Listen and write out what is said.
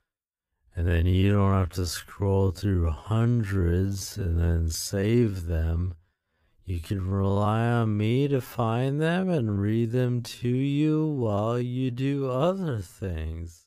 and then you don't have to scroll through hundreds and then save them you can rely on me to find them and read them to you while you do other things.